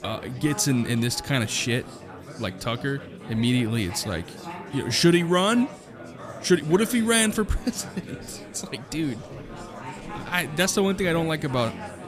uh, gets in, in this kind of shit, like Tucker, immediately it's like, you know, Should he run? Should he, what if he ran for president? It's like, dude, I that's the one thing I don't like about